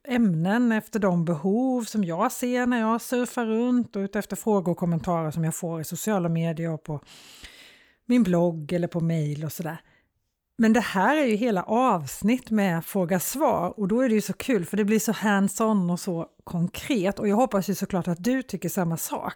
ämnen efter de behov som jag ser när jag surfar runt och utefter frågor och kommentarer som jag får i sociala medier och på min blogg eller på mejl och sådär. Men det här är ju hela avsnitt med fråga svar och då är det ju så kul för det blir så hands on och så konkret. Och jag hoppas ju såklart att du tycker samma